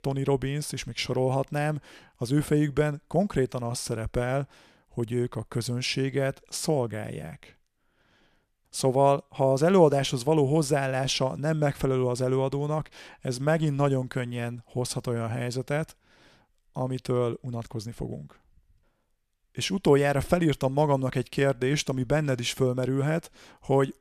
Tony Robbins és még sorolhatnám, az ő fejükben konkrétan az szerepel, hogy ők a közönséget szolgálják. Szóval, ha az előadáshoz való hozzáállása nem megfelelő az előadónak, ez megint nagyon könnyen hozhat olyan helyzetet, amitől unatkozni fogunk. És utoljára felírtam magamnak egy kérdést, ami benned is fölmerülhet, hogy,